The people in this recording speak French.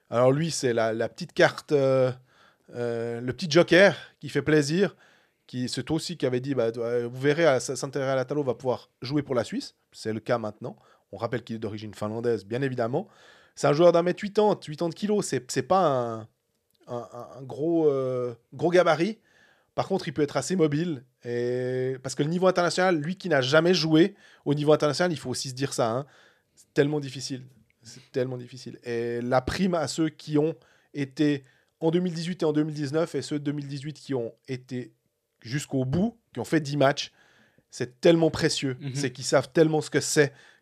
alors lui c'est la, la petite carte euh, euh, le petit joker qui fait plaisir qui c'est toi aussi qui avait dit bah, vous verrez à saint à la va pouvoir jouer pour la Suisse c'est le cas maintenant on rappelle qu'il est d'origine finlandaise bien évidemment c'est un joueur d'un mètre 8 ans 8 ans de kilos c'est, c'est pas un un, un gros, euh, gros gabarit par contre, il peut être assez mobile. Et... Parce que le niveau international, lui qui n'a jamais joué au niveau international, il faut aussi se dire ça. Hein. C'est tellement difficile. C'est tellement difficile. Et la prime à ceux qui ont été en 2018 et en 2019, et ceux de 2018 qui ont été jusqu'au bout, qui ont fait 10 matchs, c'est tellement précieux. Mmh. C'est qu'ils savent tellement ce que c'est